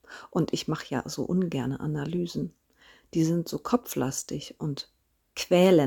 Und ich mache ja so ungerne Analysen. Die sind so kopflastig und